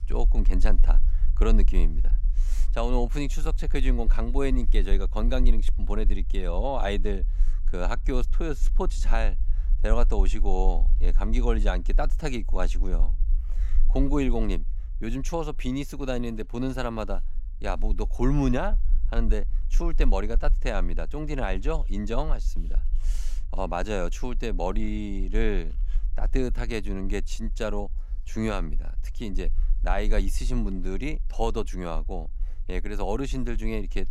조금 괜찮다. 그런 느낌입니다. 자, 오늘 오프닝 추석 체크해 주인공 강보혜님께 저희가 건강기능식품 보내드릴게요. 아이들, 그 학교 스토어, 스포츠 잘 데려갔다 오시고, 예, 감기 걸리지 않게 따뜻하게 입고 가시고요. 0910님, 요즘 추워서 비니 쓰고 다니는데 보는 사람마다, 야, 뭐, 너 골무냐? 하는데, 추울 때 머리가 따뜻해야 합니다. 쫑디는 알죠? 인정? 하셨습니다. 어, 맞아요. 추울 때 머리를 따뜻하게 해주는 게 진짜로 중요합니다. 특히 이제, 나이가 있으신 분들이 더더 중요하고, 예, 그래서 어르신들 중에 이렇게